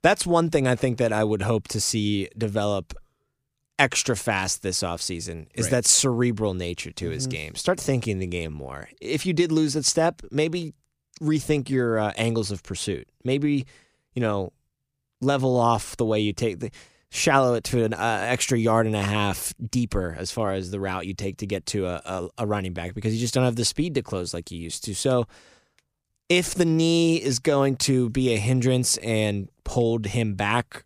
that's one thing I think that I would hope to see develop extra fast this offseason is right. that cerebral nature to mm-hmm. his game. Start thinking the game more. If you did lose that step, maybe rethink your uh, angles of pursuit. Maybe, you know, level off the way you take the. Shallow it to an uh, extra yard and a half deeper as far as the route you take to get to a, a, a running back because you just don't have the speed to close like you used to. So, if the knee is going to be a hindrance and hold him back